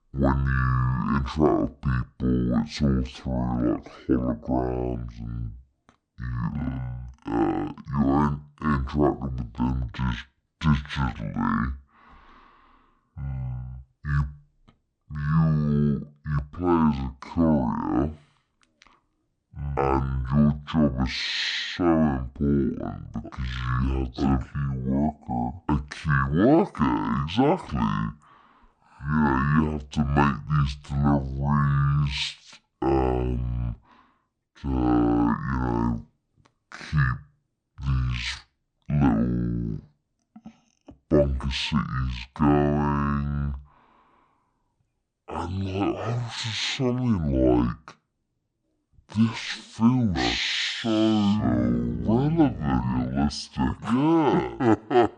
when you interact with people it's all through like holograms and you mm. uh, you are in- interacting with them di- digitally mm. you you you play as a courier mm. and your job is so important because you have a, a the, key worker a key worker exactly you know you have to make these deliveries um, to you know keep these little bunker cities going and like i was just suddenly like this feels That's so, so relevant realistic yeah